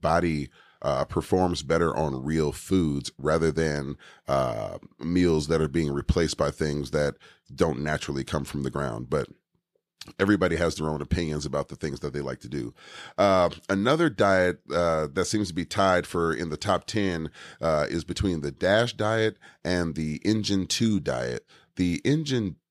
body uh, performs better on real foods rather than uh, meals that are being replaced by things that don't naturally come from the ground. But Everybody has their own opinions about the things that they like to do. Uh, another diet uh, that seems to be tied for in the top 10 uh, is between the DASH diet and the Engine 2 diet. The Engine